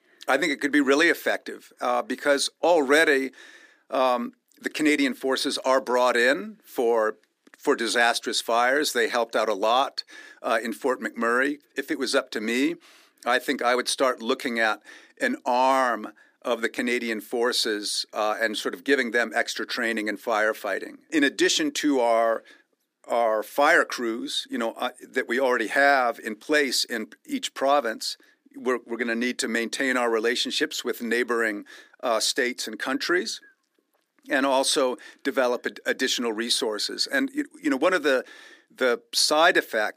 I think it could be really effective uh, because already. Um, the Canadian forces are brought in for, for disastrous fires. They helped out a lot uh, in Fort McMurray. If it was up to me, I think I would start looking at an arm of the Canadian forces uh, and sort of giving them extra training in firefighting. In addition to our, our fire crews, you know uh, that we already have in place in each province, we're, we're going to need to maintain our relationships with neighboring uh, states and countries. And also develop additional resources, and you know one of the the side